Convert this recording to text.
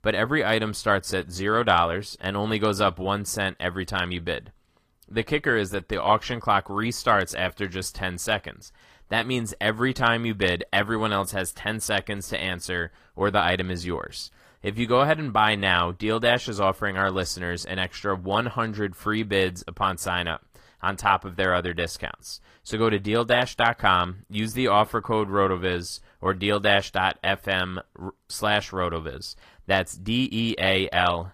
But every item starts at $0 and only goes up one cent every time you bid. The kicker is that the auction clock restarts after just 10 seconds. That means every time you bid, everyone else has 10 seconds to answer or the item is yours. If you go ahead and buy now, deal dash is offering our listeners an extra 100 free bids upon sign up on top of their other discounts. So go to deal dash.com, use the offer code Rotoviz or deal dash.fm slash rotoviz. That's D E A L